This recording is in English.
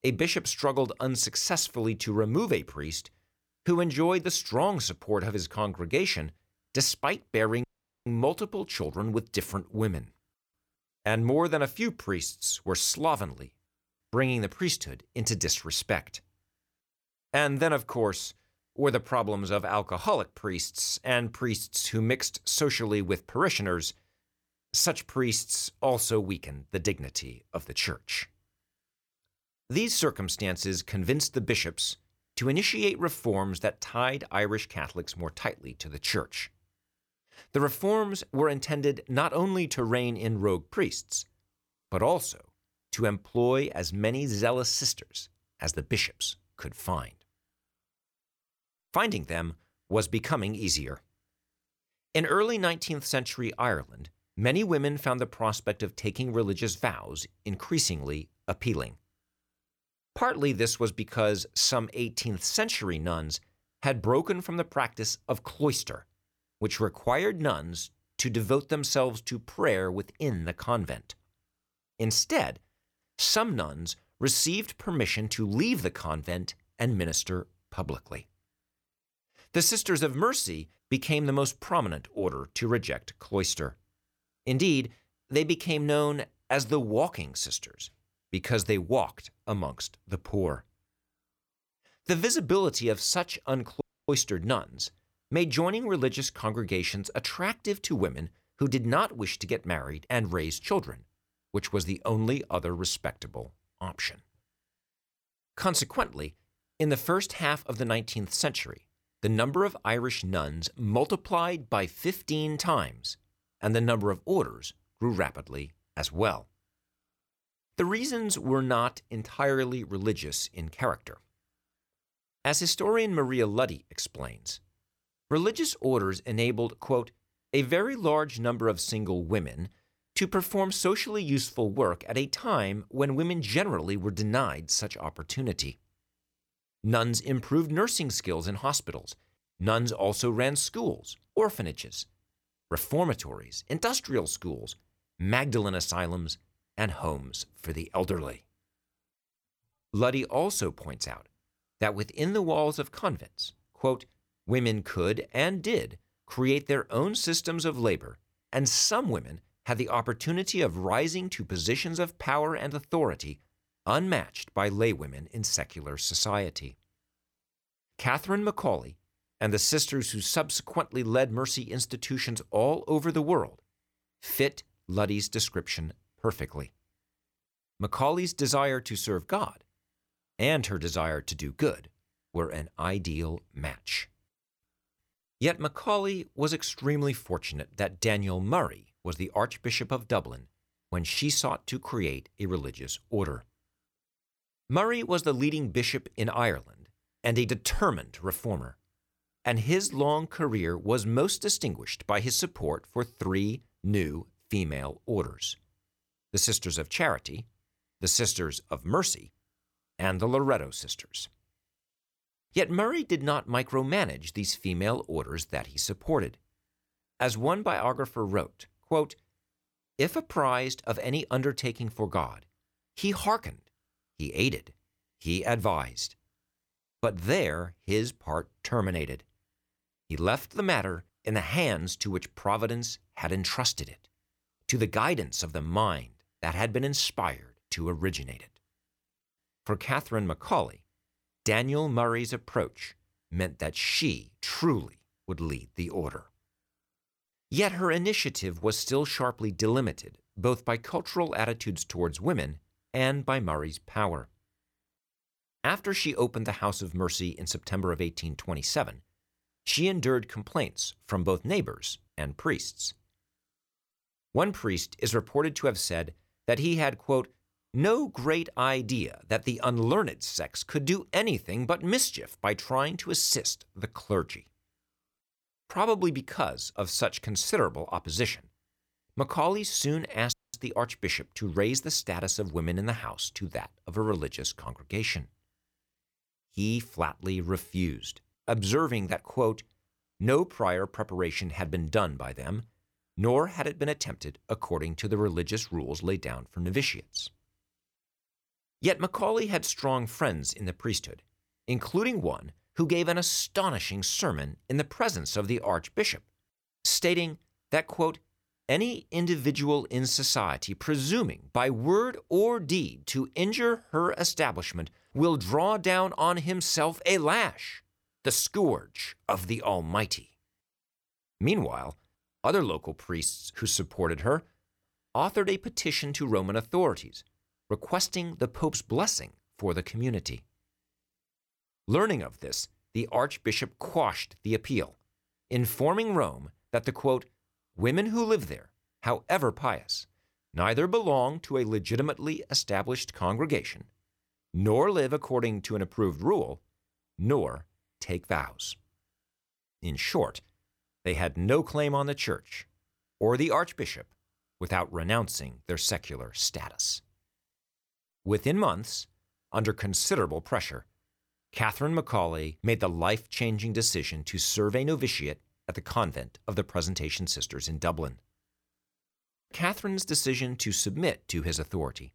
a bishop struggled unsuccessfully to remove a priest who enjoyed the strong support of his congregation despite bearing multiple children with different women. And more than a few priests were slovenly, bringing the priesthood into disrespect. And then, of course, were the problems of alcoholic priests and priests who mixed socially with parishioners. Such priests also weakened the dignity of the church. These circumstances convinced the bishops to initiate reforms that tied Irish Catholics more tightly to the Church. The reforms were intended not only to rein in rogue priests, but also to employ as many zealous sisters as the bishops could find. Finding them was becoming easier. In early 19th century Ireland, many women found the prospect of taking religious vows increasingly appealing. Partly this was because some 18th century nuns had broken from the practice of cloister, which required nuns to devote themselves to prayer within the convent. Instead, some nuns received permission to leave the convent and minister publicly. The Sisters of Mercy became the most prominent order to reject cloister. Indeed, they became known as the Walking Sisters. Because they walked amongst the poor. The visibility of such uncloistered nuns made joining religious congregations attractive to women who did not wish to get married and raise children, which was the only other respectable option. Consequently, in the first half of the 19th century, the number of Irish nuns multiplied by 15 times, and the number of orders grew rapidly as well. The reasons were not entirely religious in character. As historian Maria Luddy explains, religious orders enabled, quote, a very large number of single women to perform socially useful work at a time when women generally were denied such opportunity. Nuns improved nursing skills in hospitals. Nuns also ran schools, orphanages, reformatories, industrial schools, Magdalene asylums, and homes for the elderly. Luddy also points out that within the walls of convents, quote, women could and did create their own systems of labor, and some women had the opportunity of rising to positions of power and authority unmatched by laywomen in secular society. Catherine Macaulay and the sisters who subsequently led mercy institutions all over the world fit Luddy's description. Perfectly. Macaulay's desire to serve God and her desire to do good were an ideal match. Yet Macaulay was extremely fortunate that Daniel Murray was the Archbishop of Dublin when she sought to create a religious order. Murray was the leading bishop in Ireland and a determined reformer, and his long career was most distinguished by his support for three new female orders. The Sisters of Charity, the Sisters of Mercy, and the Loretto Sisters. Yet Murray did not micromanage these female orders that he supported. As one biographer wrote quote, If apprised of any undertaking for God, he hearkened, he aided, he advised. But there his part terminated. He left the matter in the hands to which Providence had entrusted it, to the guidance of the mind. That had been inspired to originate it. For Catherine Macaulay, Daniel Murray's approach meant that she truly would lead the order. Yet her initiative was still sharply delimited, both by cultural attitudes towards women and by Murray's power. After she opened the House of Mercy in September of 1827, she endured complaints from both neighbors and priests. One priest is reported to have said, that he had, quote, no great idea that the unlearned sex could do anything but mischief by trying to assist the clergy. Probably because of such considerable opposition, Macaulay soon asked the Archbishop to raise the status of women in the house to that of a religious congregation. He flatly refused, observing that, quote, no prior preparation had been done by them nor had it been attempted according to the religious rules laid down for novitiates yet macaulay had strong friends in the priesthood including one who gave an astonishing sermon in the presence of the archbishop stating that quote any individual in society presuming by word or deed to injure her establishment will draw down on himself a lash the scourge of the almighty meanwhile. Other local priests who supported her authored a petition to Roman authorities requesting the Pope's blessing for the community. Learning of this, the Archbishop quashed the appeal, informing Rome that the quote, women who live there, however pious, neither belong to a legitimately established congregation, nor live according to an approved rule, nor take vows. In short, they had no claim on the Church or the Archbishop without renouncing their secular status. Within months, under considerable pressure, Catherine Macaulay made the life changing decision to serve a novitiate at the convent of the Presentation Sisters in Dublin. Catherine's decision to submit to his authority